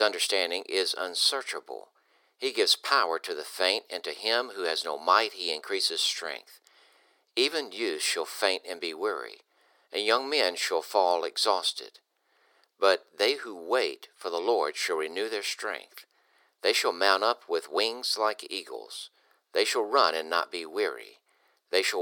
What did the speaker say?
understanding is unsearchable. He gives power to the faint, and to him who has no might he increases strength. Even youth shall faint and be weary, and young men shall fall exhausted. But they who wait for the Lord shall renew their strength. They shall mount up with wings like eagles. They shall run and not be weary. They